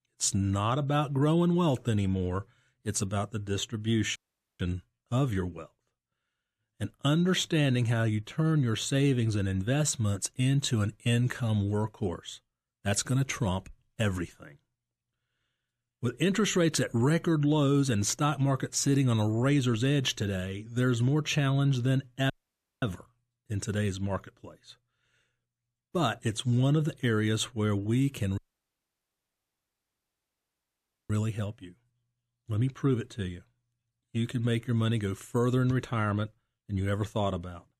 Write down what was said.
It's not about growing wealth anymore, it's about the distribution of your wealth. And understanding how you turn your savings and investments into an income workhorse that's going to trump everything with interest rates at record lows and stock markets sitting on a razor's edge today there's more challenge than ever in today's marketplace but it's one of the areas where we can really help you let me prove it to you you can make your money go further in retirement than you ever thought about